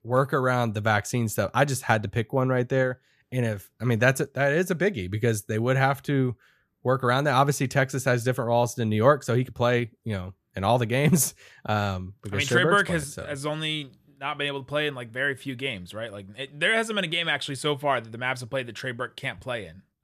Work around the vaccine stuff. I just had to pick one right there, and if I mean that's a, that is a biggie because they would have to work around that. Obviously, Texas has different roles than New York, so he could play, you know, in all the games. Um, I mean, Scherberg's Trey Burke playing, has so. has only not been able to play in like very few games, right? Like it, there hasn't been a game actually so far that the Maps have played that Trey Burke can't play in.